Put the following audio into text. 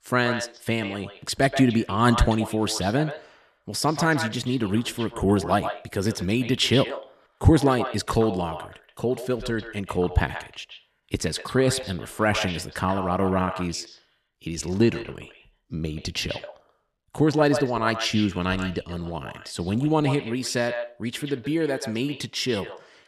friends, family, expect you to be on 24 7. Well, sometimes you just need to reach for a Coors Light because it's made to chill. Coors Light is cold lagered, cold filtered, and cold packaged. It's as crisp and refreshing as the Colorado Rockies. It is literally made to chill. Coors Light is the one I choose when I need to unwind. So when you want to hit reset, Reach for the beer that's made to chill.